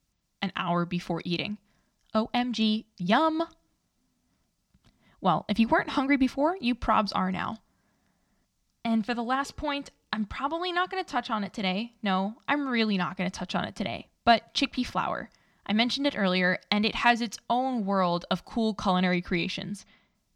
an hour before eating. OMG, yum. Well, if you weren't hungry before, you probs are now. And for the last point, I'm probably not going to touch on it today. No, I'm really not going to touch on it today. But chickpea flour. I mentioned it earlier, and it has its own world of cool culinary creations.